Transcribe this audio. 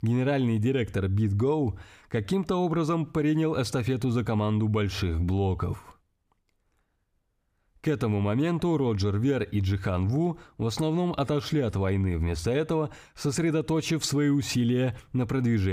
генеральный директор BitGo, каким-то образом принял эстафету за команду больших блоков. К этому моменту Роджер Вер и Джихан Ву в основном отошли от войны, вместо этого сосредоточив свои усилия на